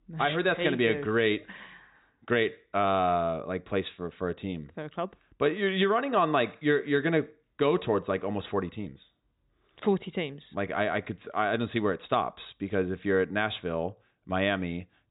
I heard that's going to be a great, great uh, like place for, for a team, for a club. But you're, you're running on like you're you're going to go towards like almost forty teams. Forty teams. Like I I could I don't see where it stops because if you're at Nashville, Miami.